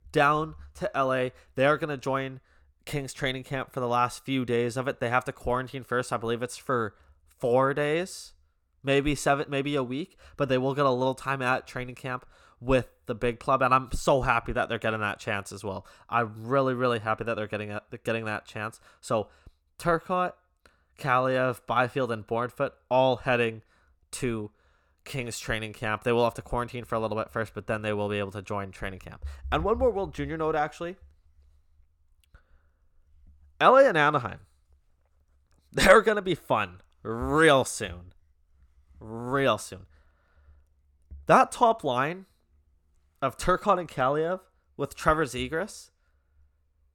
down to LA. They are going to join Kings training camp for the last few days of it. They have to quarantine first. I believe it's for four days, maybe seven, maybe a week, but they will get a little time at training camp with the big club. And I'm so happy that they're getting that chance as well. I'm really, really happy that they're getting, a, getting that chance. So, Turcott, Kaliev, Byfield, and Bornfoot all heading to. King's training camp. They will have to quarantine for a little bit first, but then they will be able to join training camp. And one more World Junior note, actually: LA and Anaheim. They're going to be fun real soon, real soon. That top line of Turcotte and Kaliev with Trevor Zegers.